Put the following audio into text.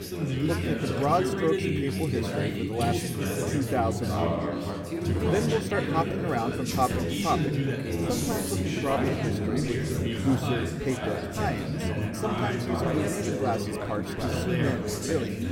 looking at the broad strokes of papal history for the last 2,000 odd years. Then we'll start hopping around from topic to topic. Sometimes looking broadly at history with looser papal tie ins, sometimes using the reading glasses parts to zoom in really